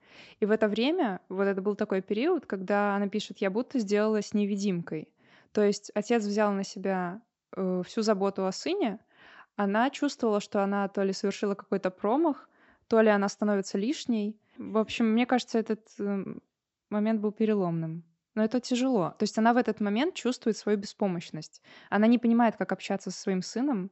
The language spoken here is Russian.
И в это время вот это был такой период, когда она пишет: я будто сделалась невидимкой. То есть отец взял на себя всю заботу о сыне, она чувствовала, что она то ли совершила какой-то промах, то ли она становится лишней. В общем, мне кажется, этот момент был переломным. Но это тяжело. То есть она в этот момент чувствует свою беспомощность. Она не понимает, как общаться с своим сыном.